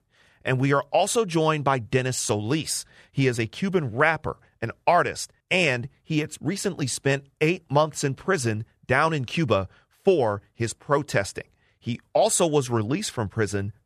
And we are also joined by Dennis Solis. He is a Cuban rapper, an artist, and he has recently spent eight months in prison down in Cuba for his protesting. He also was released from prison